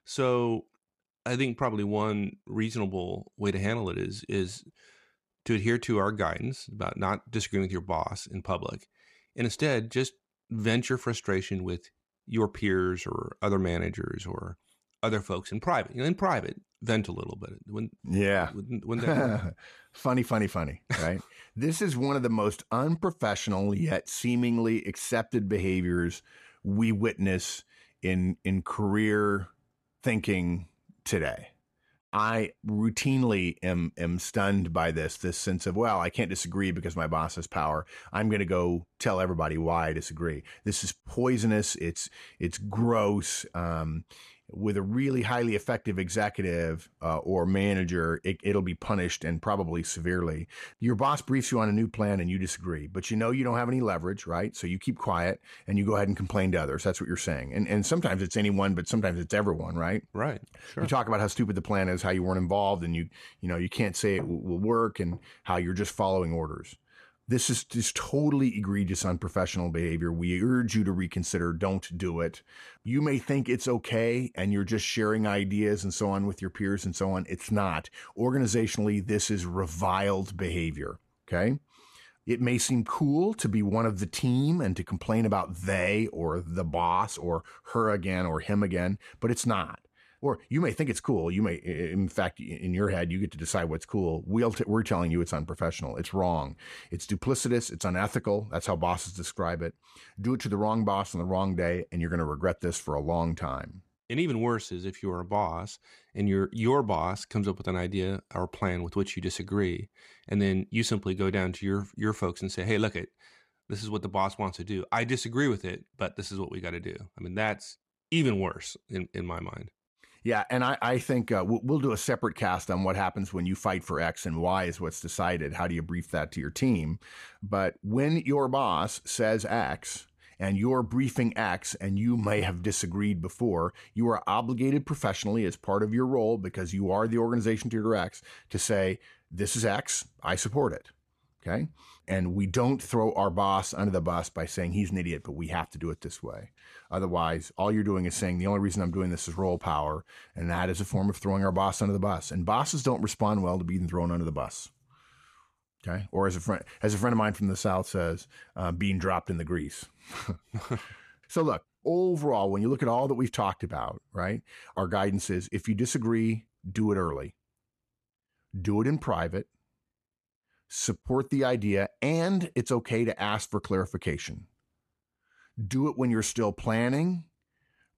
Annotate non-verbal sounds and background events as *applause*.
So I think probably one reasonable way to handle it is, is to adhere to our guidance about not disagreeing with your boss in public. And instead just vent your frustration with your peers or other managers or other folks in private. You know, in private. Vent a little bit. When, yeah. When *laughs* funny, funny, funny. Right. *laughs* this is one of the most unprofessional yet seemingly accepted behaviors we witness in in career thinking today. I routinely am, am stunned by this, this sense of, well, I can't disagree because my boss has power. I'm gonna go tell everybody why I disagree. This is poisonous, it's it's gross. Um with a really highly effective executive uh, or manager, it, it'll be punished and probably severely. Your boss briefs you on a new plan and you disagree, but you know you don't have any leverage, right? So you keep quiet and you go ahead and complain to others. That's what you're saying. And and sometimes it's anyone, but sometimes it's everyone, right? Right. Sure. You talk about how stupid the plan is, how you weren't involved, and you you know you can't say it w- will work, and how you're just following orders. This is just totally egregious unprofessional behavior. We urge you to reconsider. Don't do it. You may think it's okay and you're just sharing ideas and so on with your peers and so on. It's not. Organizationally, this is reviled behavior. Okay. It may seem cool to be one of the team and to complain about they or the boss or her again or him again, but it's not. Or you may think it's cool. You may, in fact, in your head, you get to decide what's cool. We t- we're telling you it's unprofessional. It's wrong. It's duplicitous. It's unethical. That's how bosses describe it. Do it to the wrong boss on the wrong day, and you're going to regret this for a long time. And even worse is if you're a boss, and your boss comes up with an idea or plan with which you disagree, and then you simply go down to your, your folks and say, hey, look, it, this is what the boss wants to do. I disagree with it, but this is what we got to do. I mean, that's even worse in, in my mind yeah and i, I think uh, we'll do a separate cast on what happens when you fight for x and y is what's decided how do you brief that to your team but when your boss says x and you're briefing x and you may have disagreed before you are obligated professionally as part of your role because you are the organization to your x to say this is x i support it Okay. And we don't throw our boss under the bus by saying he's an idiot, but we have to do it this way. Otherwise, all you're doing is saying the only reason I'm doing this is roll power. And that is a form of throwing our boss under the bus. And bosses don't respond well to being thrown under the bus. Okay. Or as a friend, as a friend of mine from the South says, uh, being dropped in the grease. *laughs* *laughs* so look, overall, when you look at all that we've talked about, right, our guidance is if you disagree, do it early, do it in private. Support the idea, and it's okay to ask for clarification. Do it when you're still planning